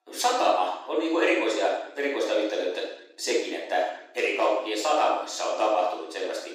satama on niin erikoisia erikoista yhtälöitä sekin, että eri kaupunkien satamoissa on tapahtunut selvästi,